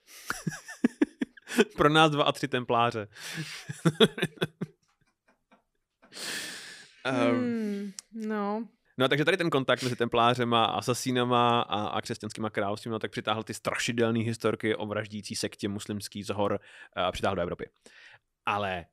pro nás dva a tři templáře. Um, no. No a takže tady ten kontakt mezi templářem a asasínama a, a křesťanskýma královstvím, tak přitáhl ty strašidelné historky o vraždící sektě muslimský zhor a přitáhl do Evropy. Ale